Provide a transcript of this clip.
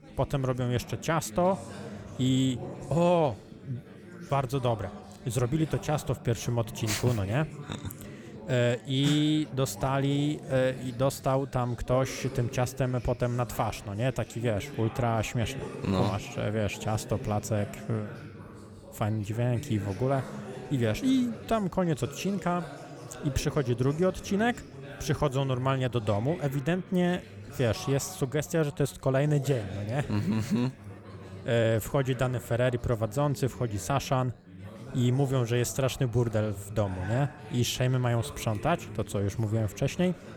Potem robią jeszcze ciasto i o, bardzo dobre. Zrobili to ciasto w pierwszym odcinku, no nie. I dostali, i dostał tam ktoś tym ciastem potem na twarz, no nie taki wiesz, ultra śmieszny. No. Masz, wiesz, ciasto, placek, fajne dźwięki w ogóle. I wiesz, i tam koniec odcinka. I przychodzi drugi odcinek. Przychodzą normalnie do domu. Ewidentnie, wiesz, jest sugestia, że to jest kolejny dzień, no nie. Wchodzi dany Ferrari prowadzący, wchodzi saszan. I mówią, że jest straszny burdel w domu, nie? I Szejmy mają sprzątać to, co już mówiłem wcześniej.